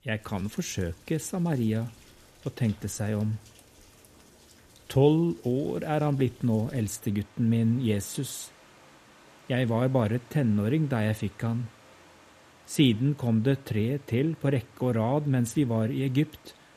Jeg kan forsøke, sa Maria og tenkte seg om. Tolv år er han blitt nå, eldstegutten min Jesus. Jeg var bare tenåring da jeg fikk han. Siden kom det tre til på rekke og rad mens vi var i Egypt.